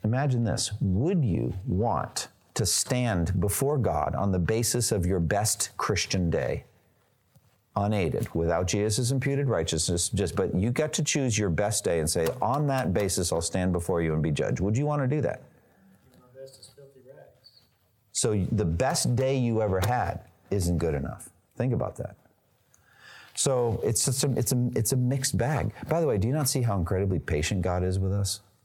Imagine this, would you want to stand before God on the basis of your best Christian day, unaided, without Jesus imputed righteousness, just but you got to choose your best day and say on that basis I'll stand before you and be judged. Would you want to do that? So the best day you ever had, isn't good enough. Think about that. So it's, just a, it's, a, it's a mixed bag. By the way, do you not see how incredibly patient God is with us?